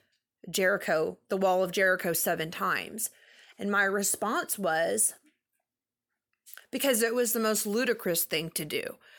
Jericho, the wall of Jericho, seven times? And my response was because it was the most ludicrous thing to do.